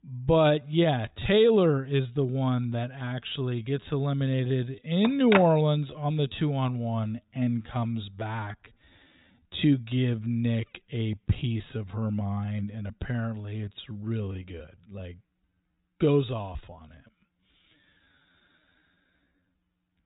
But yeah, Taylor is the one that actually gets eliminated in New Orleans on the two on one and comes back to give Nick a piece of her mind. And apparently it's really good, like, goes off on him